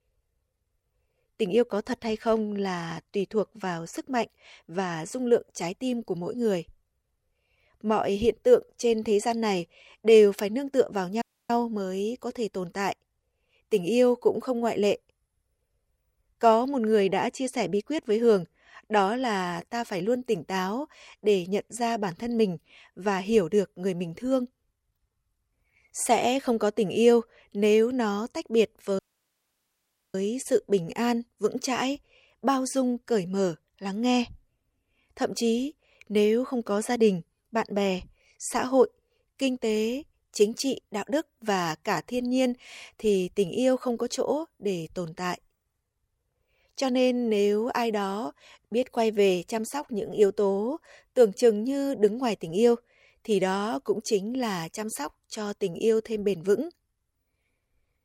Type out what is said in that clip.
Tình yêu có thật hay không là tùy thuộc vào sức mạnh và dung lượng trái tim của mỗi người. Mọi hiện tượng trên thế gian này đều phải nương tựa vào nhau mới có thể tồn tại. Tình yêu cũng không ngoại lệ. Có một người đã chia sẻ bí quyết với Hường, đó là ta phải luôn tỉnh táo để nhận ra bản thân mình và hiểu được người mình thương. Sẽ không có tình yêu nếu nó tách biệt với sự bình an, vững chãi, bao dung, cởi mở, lắng nghe. Thậm chí, nếu không có gia đình, bạn bè, xã hội kinh tế, chính trị, đạo đức và cả thiên nhiên thì tình yêu không có chỗ để tồn tại. Cho nên nếu ai đó biết quay về chăm sóc những yếu tố tưởng chừng như đứng ngoài tình yêu thì đó cũng chính là chăm sóc cho tình yêu thêm bền vững.